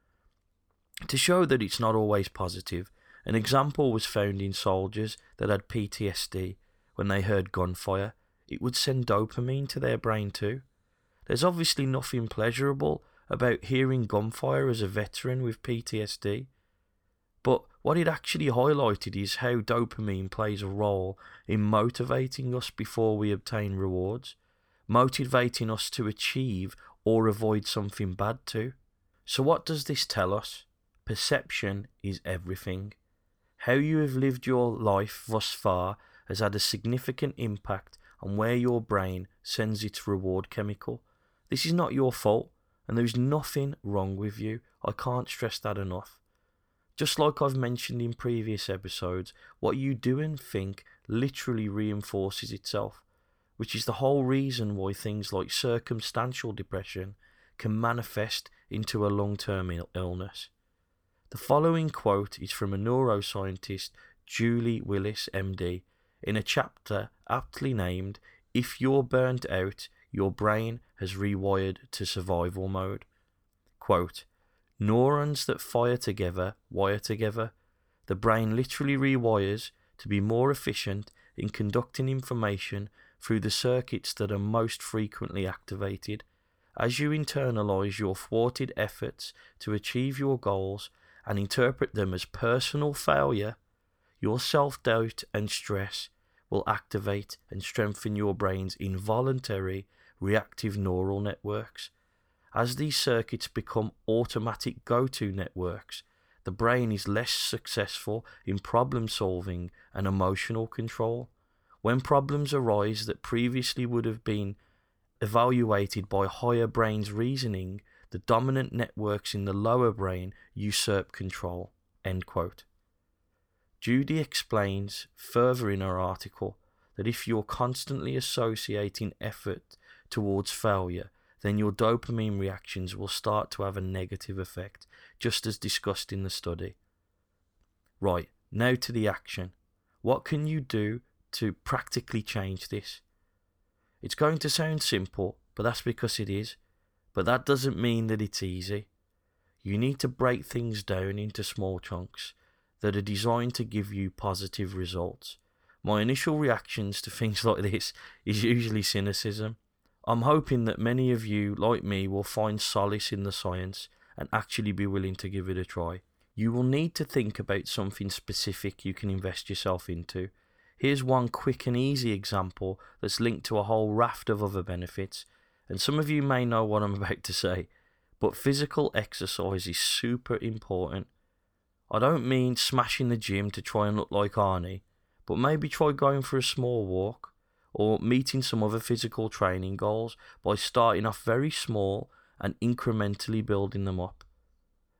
to show that it's not always positive. An example was found in soldiers that had PTSD when they heard gunfire, it would send dopamine to their brain too. There's obviously nothing pleasurable about hearing gunfire as a veteran with PTSD. But what it actually highlighted is how dopamine plays a role in motivating us before we obtain rewards, motivating us to achieve or avoid something bad too. So what does this tell us Perception is everything. How you have lived your life thus far has had a significant impact on where your brain sends its reward chemical. This is not your fault, and there's nothing wrong with you. I can't stress that enough. Just like I've mentioned in previous episodes, what you do and think literally reinforces itself, which is the whole reason why things like circumstantial depression can manifest into a long term Ill- illness. The following quote is from a neuroscientist, Julie Willis, MD, in a chapter aptly named, If You're Burnt Out, Your Brain Has Rewired to Survival Mode. Quote, Neurons that fire together wire together. The brain literally rewires to be more efficient in conducting information through the circuits that are most frequently activated. As you internalize your thwarted efforts to achieve your goals, and interpret them as personal failure, your self-doubt and stress will activate and strengthen your brain's involuntary reactive neural networks. As these circuits become automatic go-to networks, the brain is less successful in problem-solving and emotional control when problems arise that previously would have been evaluated by higher brain's reasoning the dominant networks in the lower brain usurp control end quote judy explains further in her article that if you're constantly associating effort towards failure then your dopamine reactions will start to have a negative effect just as discussed in the study. right now to the action what can you do to practically change this it's going to sound simple but that's because it is. But that doesn't mean that it's easy. You need to break things down into small chunks that are designed to give you positive results. My initial reactions to things like this is usually cynicism. I'm hoping that many of you, like me, will find solace in the science and actually be willing to give it a try. You will need to think about something specific you can invest yourself into. Here's one quick and easy example that's linked to a whole raft of other benefits. And some of you may know what I'm about to say, but physical exercise is super important. I don't mean smashing the gym to try and look like Arnie, but maybe try going for a small walk or meeting some other physical training goals by starting off very small and incrementally building them up.